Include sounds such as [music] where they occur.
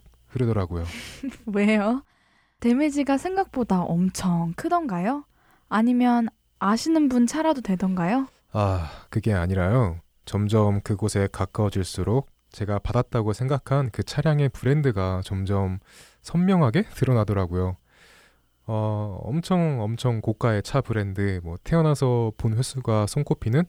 흐르더라고요. [laughs] 왜요? 데미지가 생각보다 엄청 크던가요? 아니면 아시는 분 차라도 되던가요? 아 그게 아니라요. 점점 그곳에 가까워질수록 제가 받았다고 생각한 그 차량의 브랜드가 점점 선명하게 드러나더라고요. 어 엄청 엄청 고가의 차 브랜드. 뭐 태어나서 본 횟수가 손꼽히는